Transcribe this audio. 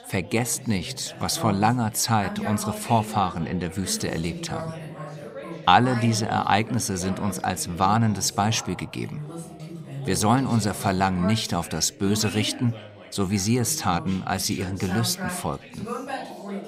vergesst nicht, was vor langer Zeit unsere Vorfahren in der Wüste erlebt haben. Alle diese Ereignisse sind uns als warnendes Beispiel gegeben. Wir sollen unser Verlangen nicht auf das Böse richten, so wie sie es taten, als sie ihren Gelüsten folgten.